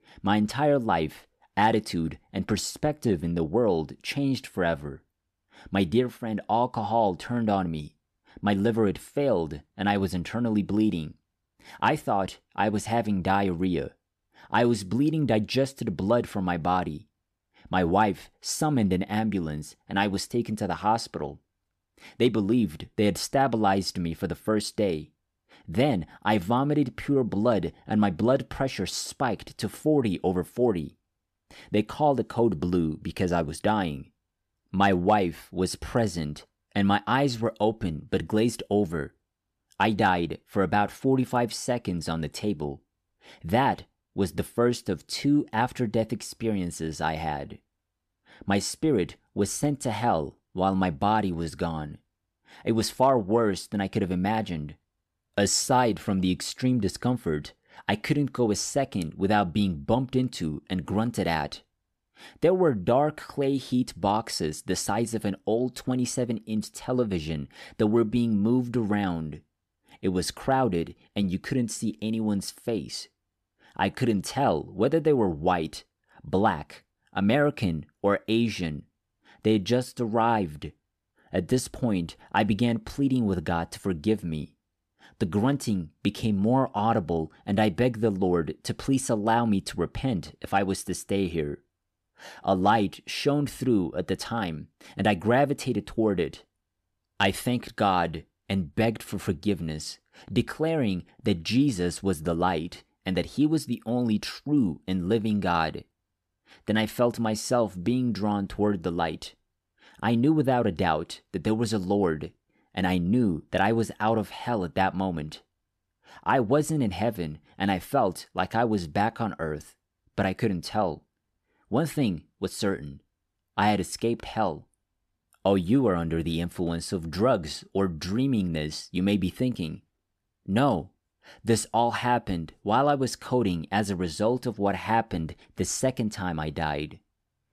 my entire life, attitude, and perspective in the world changed forever. My dear friend alcohol turned on me. My liver had failed and I was internally bleeding. I thought I was having diarrhea. I was bleeding digested blood from my body. My wife summoned an ambulance and I was taken to the hospital. They believed they had stabilized me for the first day. Then I vomited pure blood and my blood pressure spiked to 40 over 40. They called the code blue because I was dying. My wife was present and my eyes were open but glazed over. I died for about 45 seconds on the table. That was the first of two after death experiences I had. My spirit was sent to hell while my body was gone. It was far worse than I could have imagined. Aside from the extreme discomfort, I couldn't go a second without being bumped into and grunted at. There were dark clay heat boxes the size of an old 27 inch television that were being moved around. It was crowded and you couldn't see anyone's face. I couldn't tell whether they were white, black, American, or Asian. They had just arrived. At this point, I began pleading with God to forgive me. The grunting became more audible, and I begged the Lord to please allow me to repent if I was to stay here. A light shone through at the time, and I gravitated toward it. I thanked God and begged for forgiveness, declaring that Jesus was the light and that he was the only true and living God. Then I felt myself being drawn toward the light. I knew without a doubt that there was a Lord and i knew that i was out of hell at that moment i wasn't in heaven and i felt like i was back on earth but i couldn't tell one thing was certain i had escaped hell oh you are under the influence of drugs or dreaminess you may be thinking no this all happened while i was coding as a result of what happened the second time i died